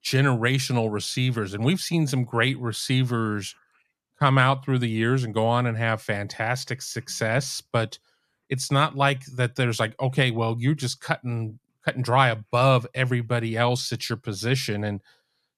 generational receivers, and we've seen some great receivers come out through the years and go on and have fantastic success, but it's not like that there's like, okay, well, you're just cutting cutting dry above everybody else at your position and